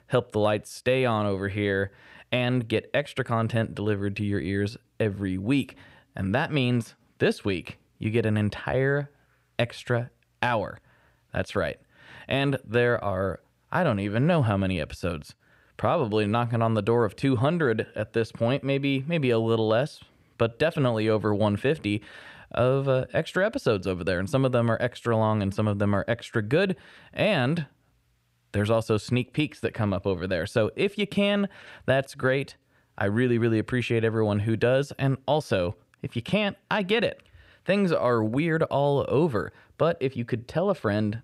help the lights stay on over here and get extra content delivered to your ears every week and that means this week you get an entire extra hour. That's right. And there are I don't even know how many episodes, probably knocking on the door of 200 at this point, maybe maybe a little less, but definitely over 150 of uh, extra episodes over there and some of them are extra long and some of them are extra good and there's also sneak peeks that come up over there. So if you can, that's great. I really really appreciate everyone who does and also if you can't, I get it. Things are weird all over, but if you could tell a friend,